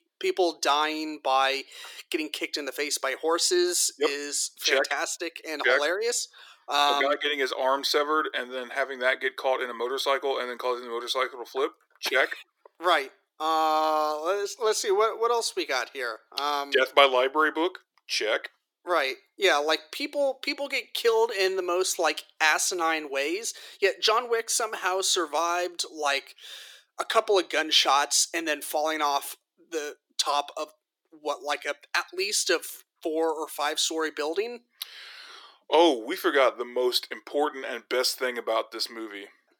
people dying by getting kicked in the face by horses yep. is fantastic check. and check. hilarious. Um, a guy getting his arm severed and then having that get caught in a motorcycle and then causing the motorcycle to flip. Check. right. Uh let's let's see what, what else we got here. Um Death by Library book, check. Right, yeah, like people people get killed in the most like asinine ways. Yet John Wick somehow survived like a couple of gunshots and then falling off the top of what like a at least a four or five story building. Oh, we forgot the most important and best thing about this movie: